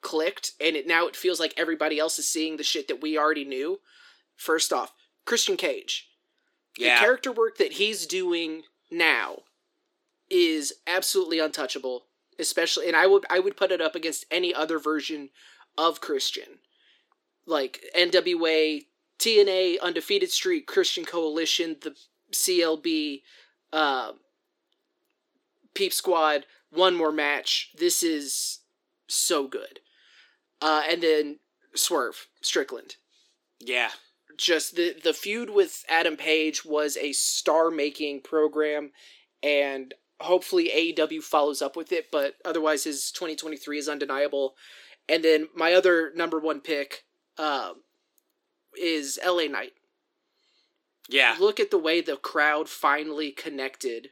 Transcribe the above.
clicked. And it, now it feels like everybody else is seeing the shit that we already knew. First off, Christian Cage. Yeah. The character work that he's doing now is absolutely untouchable especially and I would I would put it up against any other version of Christian like NWA TNA Undefeated Street Christian Coalition the CLB uh Peep Squad one more match this is so good uh and then Swerve Strickland yeah just the the feud with Adam Page was a star making program and Hopefully, AEW follows up with it, but otherwise, his 2023 is undeniable. And then, my other number one pick uh, is LA Knight. Yeah. Look at the way the crowd finally connected